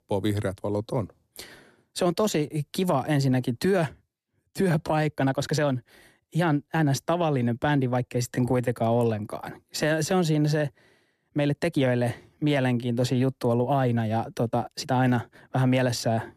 Vihreät valot on? Se on tosi kiva ensinnäkin työ, työpaikkana, koska se on, ihan äänäs tavallinen bändi, vaikkei sitten kuitenkaan ollenkaan. Se, se, on siinä se meille tekijöille mielenkiintoisin juttu ollut aina ja tota, sitä aina vähän mielessä